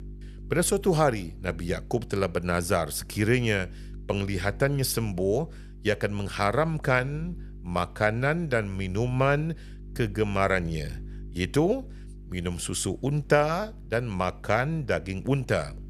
Pada suatu hari, Nabi Yakub telah bernazar sekiranya penglihatannya sembuh, ia akan mengharamkan makanan dan minuman kegemarannya, iaitu minum susu unta dan makan daging unta.